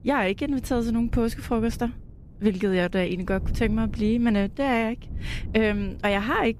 jeg ikke inviteret til nogen påskefrokoster, hvilket jeg da egentlig godt kunne tænke mig at blive, men øh, det er jeg ikke. Øh, og jeg har